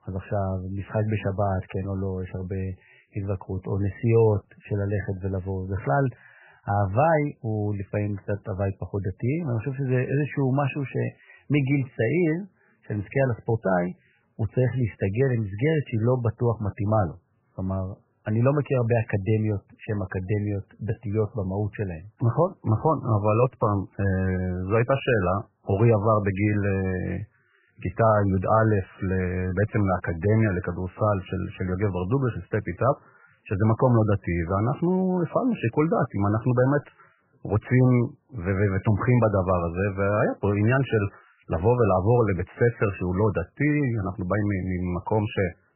אז עכשיו משחק בשבת, כן או לא, יש הרבה התווכחות, או נסיעות של ללכת ולבוא, ובכלל... ההוואי הוא לפעמים קצת הוואי פחות דתי, ואני חושב שזה איזשהו משהו שמגיל צעיר, כשאני מסתכל על הספורטאי, הוא צריך להסתגל למסגרת שהיא לא בטוח מתאימה לו. כלומר, אני לא מכיר הרבה אקדמיות שהן אקדמיות דתיות במהות שלהן. נכון, נכון, אבל עוד פעם, אה, זו הייתה שאלה. אורי עבר בגיל אה, כיתה י"א בעצם לאקדמיה, לכדורסל של, של יוגב ברדוגו, של סטייפ איטאפ. שזה מקום לא דתי, ואנחנו הפעלנו שיקול דת, אם אנחנו באמת רוצים ו- ו- ו- ותומכים בדבר הזה. והיה פה עניין של לבוא ולעבור לבית ספר שהוא לא דתי, אנחנו באים ממקום